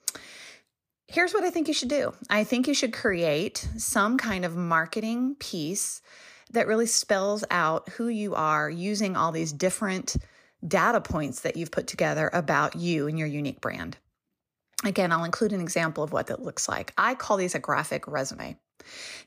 Here's what I think you should do. I think you should create some kind of marketing piece that really spells out who you are using all these different data points that you've put together about you and your unique brand. Again, I'll include an example of what that looks like. I call these a graphic resume.